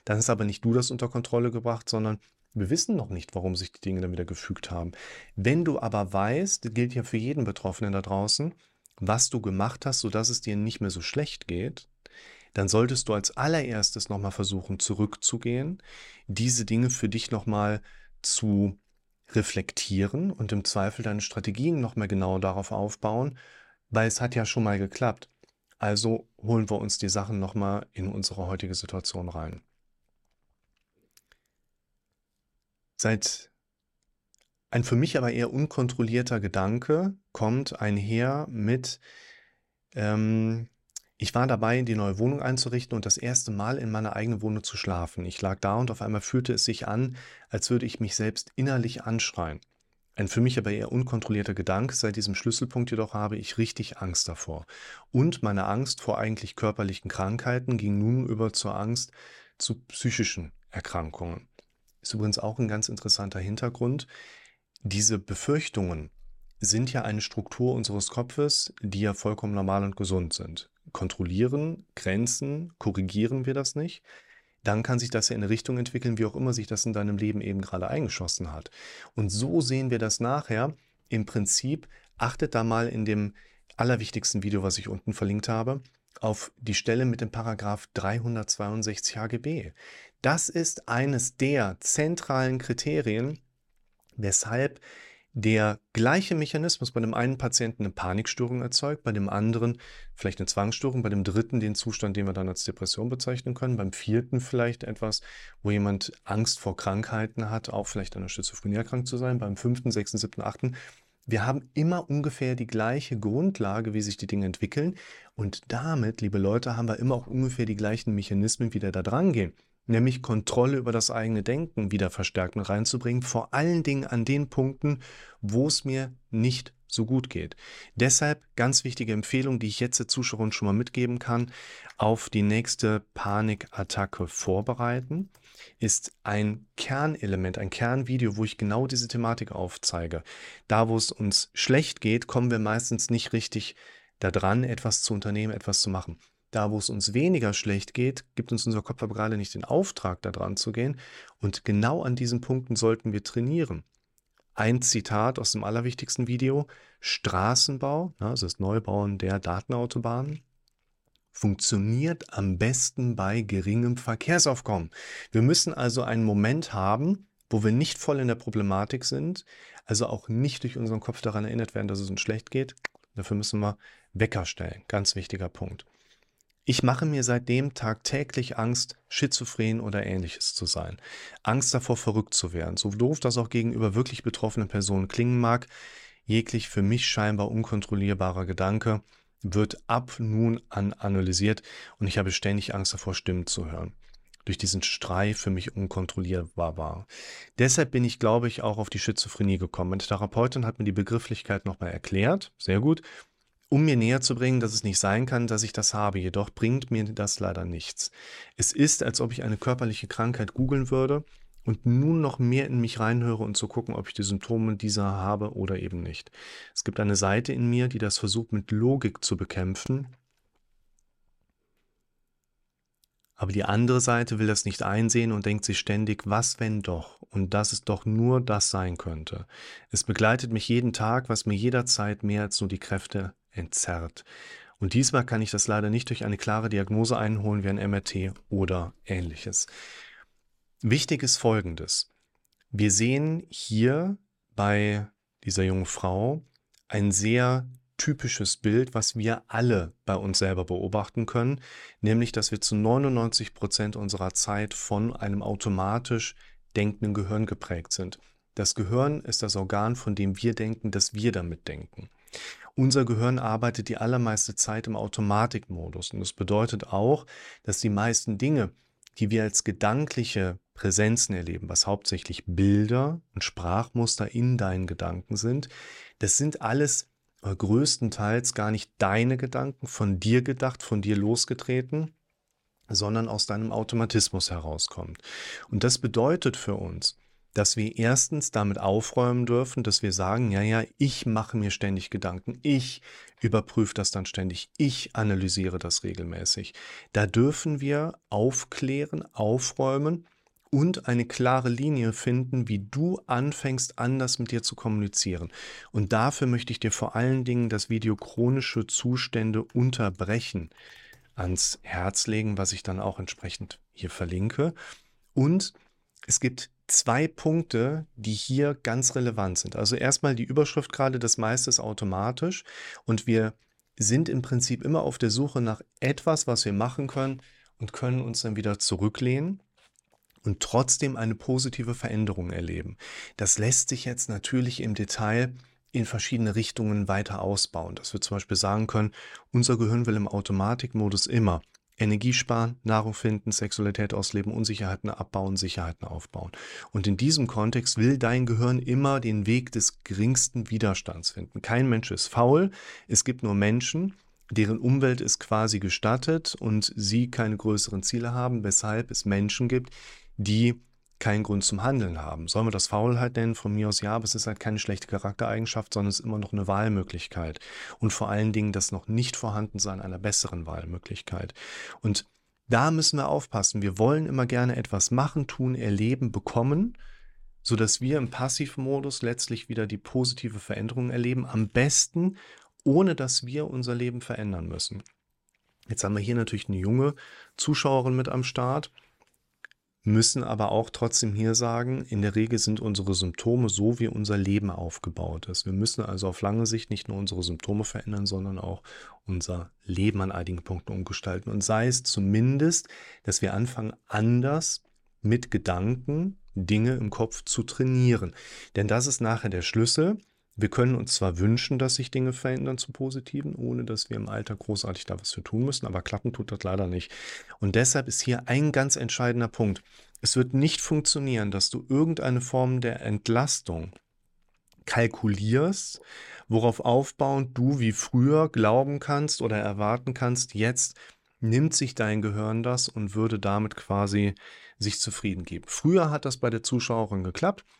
Dann ist aber nicht du das unter Kontrolle gebracht, sondern wir wissen noch nicht, warum sich die Dinge dann wieder gefügt haben. Wenn du aber weißt, das gilt ja für jeden Betroffenen da draußen, was du gemacht hast, sodass es dir nicht mehr so schlecht geht, dann solltest du als allererstes nochmal versuchen, zurückzugehen, diese Dinge für dich nochmal zu reflektieren und im Zweifel deine Strategien noch mal genau darauf aufbauen, weil es hat ja schon mal geklappt. Also holen wir uns die Sachen noch mal in unsere heutige Situation rein. Seit ein für mich aber eher unkontrollierter Gedanke kommt einher mit ähm, ich war dabei, die neue Wohnung einzurichten und das erste Mal in meiner eigenen Wohnung zu schlafen. Ich lag da und auf einmal fühlte es sich an, als würde ich mich selbst innerlich anschreien. Ein für mich aber eher unkontrollierter Gedanke, seit diesem Schlüsselpunkt jedoch habe ich richtig Angst davor. Und meine Angst vor eigentlich körperlichen Krankheiten ging nun über zur Angst zu psychischen Erkrankungen. Ist übrigens auch ein ganz interessanter Hintergrund. Diese Befürchtungen sind ja eine Struktur unseres Kopfes, die ja vollkommen normal und gesund sind kontrollieren, grenzen, korrigieren wir das nicht, dann kann sich das ja in eine Richtung entwickeln, wie auch immer sich das in deinem Leben eben gerade eingeschossen hat. Und so sehen wir das nachher, im Prinzip achtet da mal in dem allerwichtigsten Video, was ich unten verlinkt habe, auf die Stelle mit dem Paragraph 362 HGB. Das ist eines der zentralen Kriterien, weshalb der gleiche Mechanismus bei dem einen Patienten eine Panikstörung erzeugt, bei dem anderen vielleicht eine Zwangsstörung, bei dem dritten den Zustand, den wir dann als Depression bezeichnen können, beim vierten vielleicht etwas, wo jemand Angst vor Krankheiten hat, auch vielleicht an der Schizophrenie erkrankt zu sein, beim fünften, sechsten, siebten, achten. Wir haben immer ungefähr die gleiche Grundlage, wie sich die Dinge entwickeln. Und damit, liebe Leute, haben wir immer auch ungefähr die gleichen Mechanismen, wie wir da dran geht. Nämlich Kontrolle über das eigene Denken wieder verstärken, reinzubringen, vor allen Dingen an den Punkten, wo es mir nicht so gut geht. Deshalb ganz wichtige Empfehlung, die ich jetzt der Zuschauerin schon mal mitgeben kann, auf die nächste Panikattacke vorbereiten, ist ein Kernelement, ein Kernvideo, wo ich genau diese Thematik aufzeige. Da, wo es uns schlecht geht, kommen wir meistens nicht richtig da dran, etwas zu unternehmen, etwas zu machen. Da, wo es uns weniger schlecht geht, gibt uns unser Kopf aber gerade nicht den Auftrag, da dran zu gehen. Und genau an diesen Punkten sollten wir trainieren. Ein Zitat aus dem allerwichtigsten Video: Straßenbau, also ja, das Neubauen der Datenautobahnen, funktioniert am besten bei geringem Verkehrsaufkommen. Wir müssen also einen Moment haben, wo wir nicht voll in der Problematik sind, also auch nicht durch unseren Kopf daran erinnert werden, dass es uns schlecht geht. Dafür müssen wir Wecker stellen. Ganz wichtiger Punkt. Ich mache mir seit dem Tag täglich Angst, schizophren oder ähnliches zu sein. Angst davor, verrückt zu werden. So doof das auch gegenüber wirklich betroffenen Personen klingen mag, jeglich für mich scheinbar unkontrollierbarer Gedanke wird ab nun an analysiert und ich habe ständig Angst davor, Stimmen zu hören. Durch diesen Streif für mich unkontrollierbar war. Deshalb bin ich, glaube ich, auch auf die Schizophrenie gekommen. Meine Therapeutin hat mir die Begrifflichkeit nochmal erklärt, sehr gut, um mir näher zu bringen, dass es nicht sein kann, dass ich das habe. Jedoch bringt mir das leider nichts. Es ist, als ob ich eine körperliche Krankheit googeln würde und nun noch mehr in mich reinhöre und zu gucken, ob ich die Symptome dieser habe oder eben nicht. Es gibt eine Seite in mir, die das versucht mit Logik zu bekämpfen. Aber die andere Seite will das nicht einsehen und denkt sich ständig, was wenn doch und dass es doch nur das sein könnte. Es begleitet mich jeden Tag, was mir jederzeit mehr als nur die Kräfte Entzerrt. Und diesmal kann ich das leider nicht durch eine klare Diagnose einholen, wie ein MRT oder Ähnliches. Wichtig ist Folgendes: Wir sehen hier bei dieser jungen Frau ein sehr typisches Bild, was wir alle bei uns selber beobachten können, nämlich, dass wir zu 99 Prozent unserer Zeit von einem automatisch denkenden Gehirn geprägt sind. Das Gehirn ist das Organ, von dem wir denken, dass wir damit denken. Unser Gehirn arbeitet die allermeiste Zeit im Automatikmodus. Und das bedeutet auch, dass die meisten Dinge, die wir als gedankliche Präsenzen erleben, was hauptsächlich Bilder und Sprachmuster in deinen Gedanken sind, das sind alles größtenteils gar nicht deine Gedanken von dir gedacht, von dir losgetreten, sondern aus deinem Automatismus herauskommt. Und das bedeutet für uns, dass wir erstens damit aufräumen dürfen, dass wir sagen, ja ja, ich mache mir ständig Gedanken. Ich überprüfe das dann ständig, ich analysiere das regelmäßig. Da dürfen wir aufklären, aufräumen und eine klare Linie finden, wie du anfängst anders mit dir zu kommunizieren. Und dafür möchte ich dir vor allen Dingen das Video chronische Zustände unterbrechen ans Herz legen, was ich dann auch entsprechend hier verlinke und es gibt Zwei Punkte, die hier ganz relevant sind. Also erstmal die Überschrift gerade das meiste automatisch und wir sind im Prinzip immer auf der Suche nach etwas, was wir machen können und können uns dann wieder zurücklehnen und trotzdem eine positive Veränderung erleben. Das lässt sich jetzt natürlich im Detail in verschiedene Richtungen weiter ausbauen. Dass wir zum Beispiel sagen können, unser Gehirn will im Automatikmodus immer. Energie sparen, Nahrung finden, Sexualität ausleben, Unsicherheiten abbauen, Sicherheiten aufbauen. Und in diesem Kontext will dein Gehirn immer den Weg des geringsten Widerstands finden. Kein Mensch ist faul, es gibt nur Menschen, deren Umwelt ist quasi gestattet und sie keine größeren Ziele haben, weshalb es Menschen gibt, die keinen Grund zum Handeln haben. Sollen wir das Faulheit nennen? Von mir aus ja, aber es ist halt keine schlechte Charaktereigenschaft, sondern es ist immer noch eine Wahlmöglichkeit. Und vor allen Dingen das noch nicht vorhanden sein einer besseren Wahlmöglichkeit. Und da müssen wir aufpassen. Wir wollen immer gerne etwas machen, tun, erleben, bekommen, sodass wir im Passivmodus letztlich wieder die positive Veränderung erleben. Am besten, ohne dass wir unser Leben verändern müssen. Jetzt haben wir hier natürlich eine junge Zuschauerin mit am Start müssen aber auch trotzdem hier sagen, in der Regel sind unsere Symptome so, wie unser Leben aufgebaut ist. Wir müssen also auf lange Sicht nicht nur unsere Symptome verändern, sondern auch unser Leben an einigen Punkten umgestalten. Und sei es zumindest, dass wir anfangen, anders mit Gedanken, Dinge im Kopf zu trainieren. Denn das ist nachher der Schlüssel. Wir können uns zwar wünschen, dass sich Dinge verändern zu Positiven, ohne dass wir im Alter großartig da was für tun müssen, aber klappen tut das leider nicht. Und deshalb ist hier ein ganz entscheidender Punkt. Es wird nicht funktionieren, dass du irgendeine Form der Entlastung kalkulierst, worauf aufbauend du wie früher glauben kannst oder erwarten kannst, jetzt nimmt sich dein Gehirn das und würde damit quasi sich zufrieden geben. Früher hat das bei der Zuschauerin geklappt.